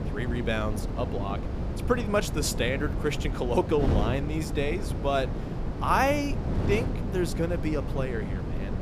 3 rebounds, a block. It's pretty much the standard Christian Coloco line these days, but I think there's going to be a player here, man.